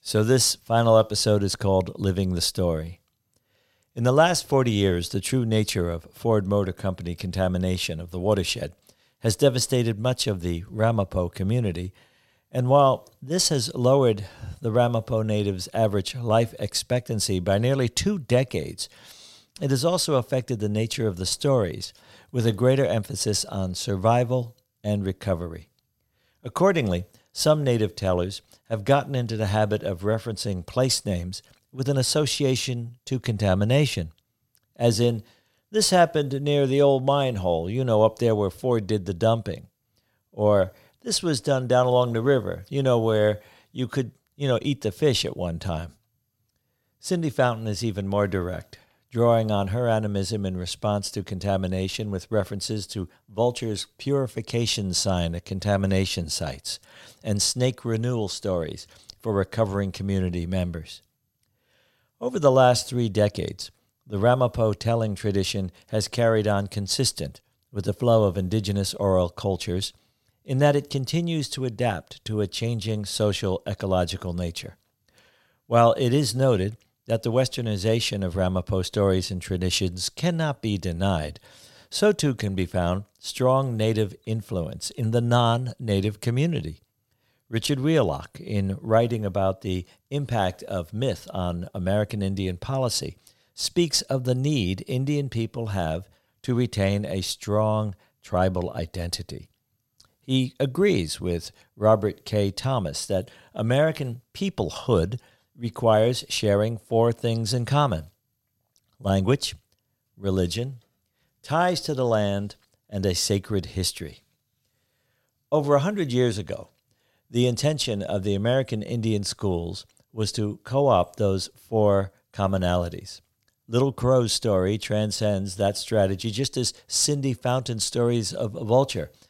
so, this final episode is called Living the Story. In the last 40 years, the true nature of Ford Motor Company contamination of the watershed has devastated much of the Ramapo community. And while this has lowered the Ramapo natives' average life expectancy by nearly two decades, it has also affected the nature of the stories with a greater emphasis on survival and recovery. Accordingly, some native tellers have gotten into the habit of referencing place names. With an association to contamination. As in, this happened near the old mine hole, you know, up there where Ford did the dumping. Or, this was done down along the river, you know, where you could, you know, eat the fish at one time. Cindy Fountain is even more direct, drawing on her animism in response to contamination with references to vultures' purification sign at contamination sites and snake renewal stories for recovering community members. Over the last three decades, the Ramapo telling tradition has carried on consistent with the flow of indigenous oral cultures in that it continues to adapt to a changing social ecological nature. While it is noted that the westernization of Ramapo stories and traditions cannot be denied, so too can be found strong native influence in the non-native community richard wheelock in writing about the impact of myth on american indian policy speaks of the need indian people have to retain a strong tribal identity he agrees with robert k thomas that american peoplehood requires sharing four things in common language religion ties to the land and a sacred history over a hundred years ago the intention of the american indian schools was to co-opt those four commonalities little crow's story transcends that strategy just as cindy fountain's stories of a vulture